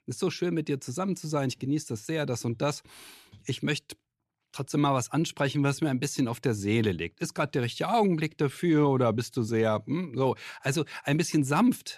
ist so schön mit dir zusammen zu sein. Ich genieße das sehr, das und das. Ich möchte Trotzdem mal was ansprechen, was mir ein bisschen auf der Seele liegt. Ist gerade der richtige Augenblick dafür oder bist du sehr hm, so? Also ein bisschen sanft.